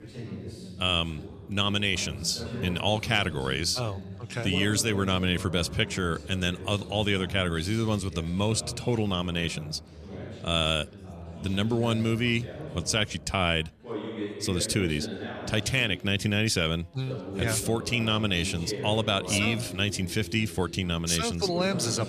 Um, nominations in all categories. Oh, okay. The years they were nominated for best picture and then all the other categories. These are the ones with the most total nominations. Uh the number one movie, well it's actually tied. So there's two of these. Titanic 1997 mm, had yeah. 14 nominations, All About so, Eve 1950 14 nominations. So the Lambs is